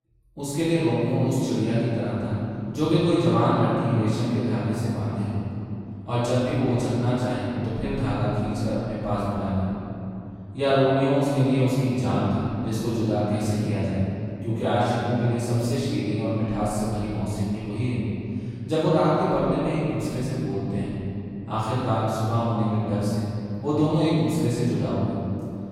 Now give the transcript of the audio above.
اس کے لیے رومیو اس چڑیا کی طرح تھا جو کہ کوئی جوان لڑکی ریشم کے دھاگے سے باندھے ہو اور جب بھی وہ اچکنا چاہے تو پھر دھاگا کھینچ کر اپنے پاس بلا لے یا رومیو اس کے لیے اس کی جان تھا جس کو جدا کیسے کیا جائے کیونکہ عاشقوں کے لیے سب سے شیریں اور مٹھاس سے بھری موسیقی وہی ہے جب وہ رات کے پردے میں ایک دوسرے سے بولتے ہیں آخر کار صبح ہونے کے ڈر سے وہ دونوں ایک دوسرے سے جدا ہوئے